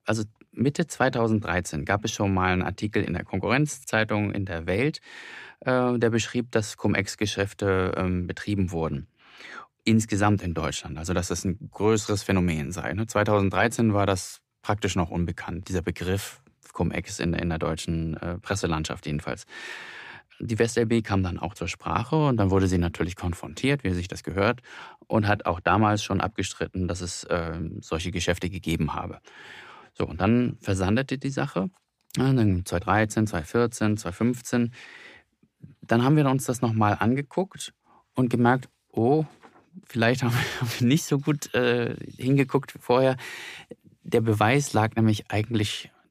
Also Mitte 2013 gab es schon mal einen Artikel in der Konkurrenzzeitung in der Welt, der beschrieb, dass Cum-Ex-Geschäfte betrieben wurden. Insgesamt in Deutschland. Also, dass das ein größeres Phänomen sei. 2013 war das praktisch noch unbekannt, dieser Begriff. Cum-Ex in, in der deutschen äh, Presselandschaft jedenfalls. Die WestLB kam dann auch zur Sprache und dann wurde sie natürlich konfrontiert, wie sich das gehört, und hat auch damals schon abgestritten, dass es äh, solche Geschäfte gegeben habe. So, und dann versanderte die Sache. Und dann 2013, 2014, 2015. Dann haben wir uns das nochmal angeguckt und gemerkt, oh, vielleicht haben wir nicht so gut äh, hingeguckt vorher. Der Beweis lag nämlich eigentlich,